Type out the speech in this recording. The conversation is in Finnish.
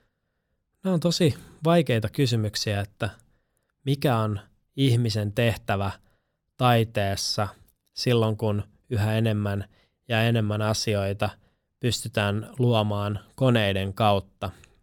Nämä on tosi vaikeita kysymyksiä, että mikä on ihmisen tehtävä taiteessa silloin, kun yhä enemmän ja enemmän asioita pystytään luomaan koneiden kautta.